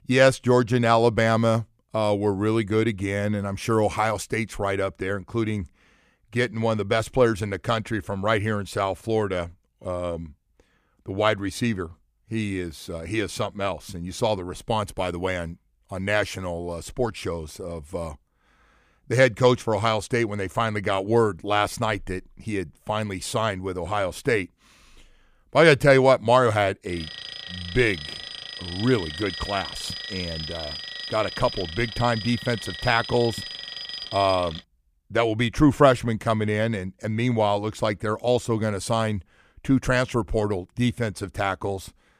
yes, Georgia and Alabama. Uh, we're really good again, and I'm sure Ohio State's right up there, including getting one of the best players in the country from right here in South Florida, Um, the wide receiver. He is uh, he is something else. And you saw the response, by the way, on, on national uh, sports shows of uh, the head coach for Ohio State when they finally got word last night that he had finally signed with Ohio State. But I gotta tell you what, Mario had a big, really good class, and. Uh, got a couple of big time defensive tackles um, that will be true freshmen coming in and and meanwhile it looks like they're also going to sign two transfer portal defensive tackles